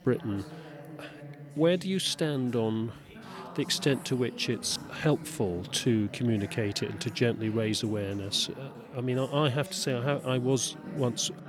britain where do you stand on the extent to which it's helpful to communicate it and to gently raise awareness uh, i mean I, I have to say I, ha- I was once